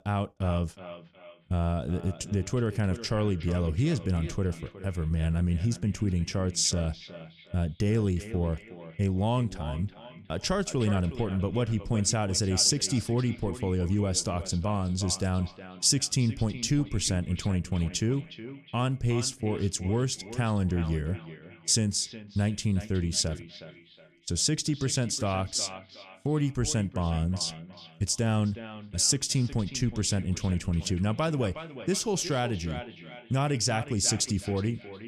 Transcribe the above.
out of uh, the, the twitter account of charlie biello he has been on twitter forever man i mean he's been tweeting charts uh, uh, daily for a long time uh, charts really not important but what he points out is that a 60-40 portfolio of us stocks and bonds is down 16.2% in 2022 on pace for its worst calendar year since 1937 so 60% stocks 40% bonds it's down a 16.2% in 2022 now by the way this whole strategy not exactly